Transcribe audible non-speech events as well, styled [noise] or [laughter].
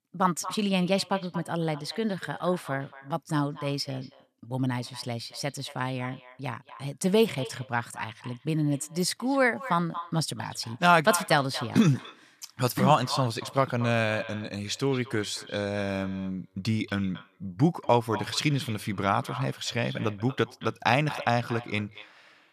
want Julien, jij sprak ook met allerlei deskundigen over... wat nou deze womanizer slash satisfier... Ja, teweeg heeft gebracht eigenlijk binnen het discours van masturbatie. Nou, ik... Wat vertelde ze jou? [tus] Wat vooral ja. interessant was, ik sprak een, een historicus um, die een boek over de geschiedenis van de vibrators heeft geschreven. En dat boek dat, dat eindigt eigenlijk in